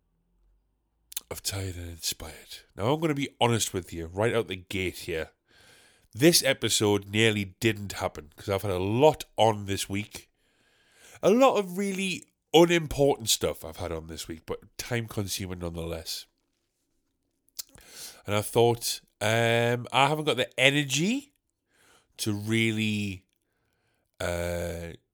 of tired and inspired now i'm going to be honest with you right out the gate here this episode nearly didn't happen because i've had a lot on this week a lot of really unimportant stuff i've had on this week but time consuming nonetheless and I thought, um, I haven't got the energy to really uh,